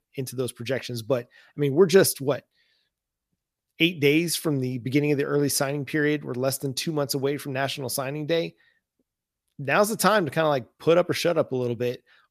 into those projections, but I mean, we're just what 8 days from the beginning of the early signing period, we're less than 2 months away from national signing day. Now's the time to kind of like put up or shut up a little bit.